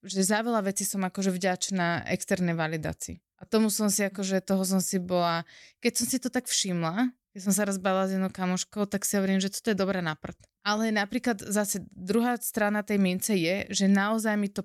že, za veľa veci som akože vďačná externé validácii. A tomu som si akože, toho som si bola, keď som si to tak všimla, keď ja som sa razbala s tak si hovorím, že toto je dobré na Ale napríklad zase druhá strana tej mince je, že naozaj mi to